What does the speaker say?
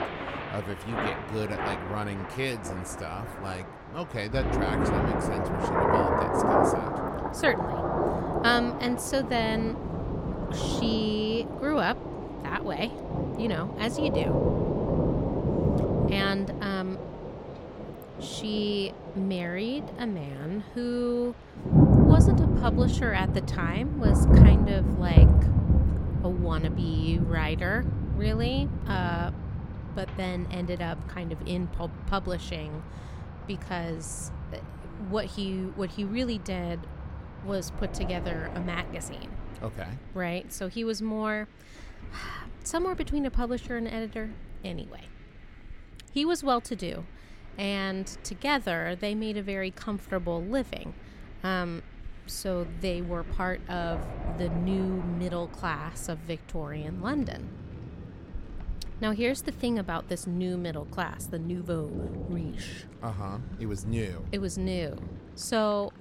of if you get good at like running kids and stuff like okay that tracks that makes sense where she developed that skill set certainly um and so then she grew up that way you know as you do and um she married a man who wasn't a publisher at the time was kind of like a wannabe writer really mm-hmm. uh but then ended up kind of in pub- publishing because what he what he really did was put together a magazine okay right so he was more somewhere between a publisher and an editor anyway he was well-to-do and together they made a very comfortable living um so they were part of the new middle class of victorian london now here's the thing about this new middle class the nouveau riche. uh-huh it was new it was new so